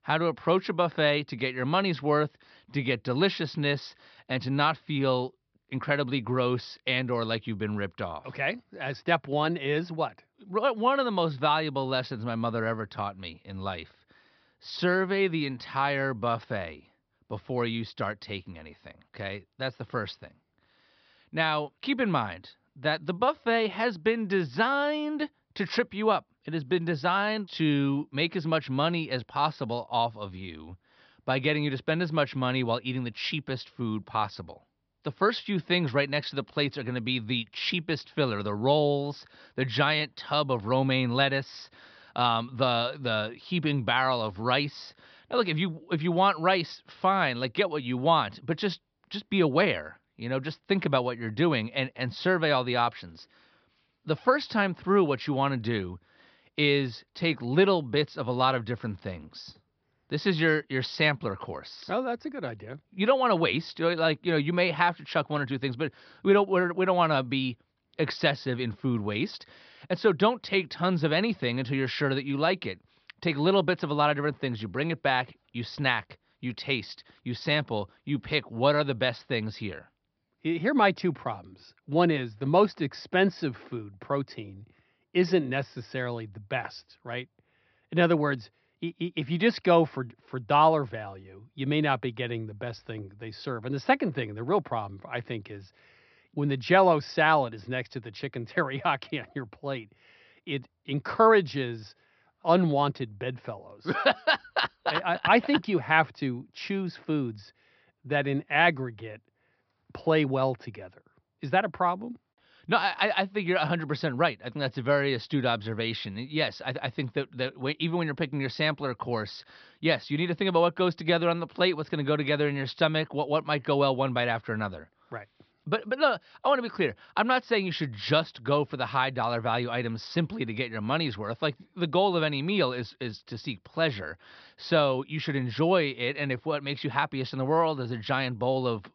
how to approach a buffet to get your money's worth, to get deliciousness, and to not feel incredibly gross and or like you've been ripped off okay as step one is what one of the most valuable lessons my mother ever taught me in life survey the entire buffet before you start taking anything okay that's the first thing now keep in mind that the buffet has been designed to trip you up it has been designed to make as much money as possible off of you by getting you to spend as much money while eating the cheapest food possible the first few things right next to the plates are going to be the cheapest filler, the rolls, the giant tub of romaine lettuce, um, the, the heaping barrel of rice. Now look if you if you want rice, fine, like get what you want, but just just be aware, you know, just think about what you're doing and, and survey all the options. The first time through what you want to do is take little bits of a lot of different things this is your, your sampler course oh that's a good idea you don't want to waste like you know you may have to chuck one or two things but we don't, we don't want to be excessive in food waste and so don't take tons of anything until you're sure that you like it take little bits of a lot of different things you bring it back you snack you taste you sample you pick what are the best things here here are my two problems one is the most expensive food protein isn't necessarily the best right in other words if you just go for, for dollar value, you may not be getting the best thing they serve. And the second thing, the real problem, I think, is when the jello salad is next to the chicken teriyaki on your plate, it encourages unwanted bedfellows. I, I think you have to choose foods that, in aggregate, play well together. Is that a problem? No I, I think you're 100% right. I think that's a very astute observation. Yes, I I think that that even when you're picking your sampler course, yes, you need to think about what goes together on the plate, what's going to go together in your stomach, what, what might go well one bite after another. Right. But but no, I want to be clear. I'm not saying you should just go for the high dollar value items simply to get your money's worth. Like the goal of any meal is is to seek pleasure. So you should enjoy it and if what makes you happiest in the world is a giant bowl of